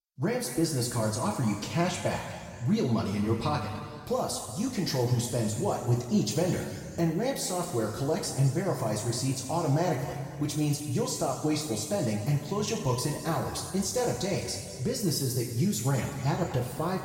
ramp's business cards offer you cash back real money in your pocket plus you control who spends what with each vendor and RAMP software collects and verifies receipts automatically, which means you'll stop wasteful spending and close your books in hours instead of days. Businesses that use RAMP add up to